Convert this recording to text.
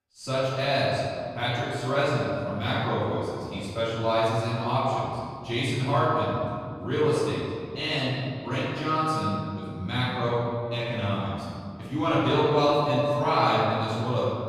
such as Patrick Serezna from Macro Voices. He specializes in options. Jason Hartman, real estate, and Brent Johnson with Macro Economics. If you want to build wealth and thrive in this world of